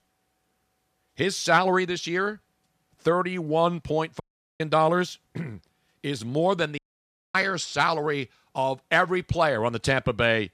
his salary this year, 31.5 million dollars is more than the entire salary of every player on the Tampa Bay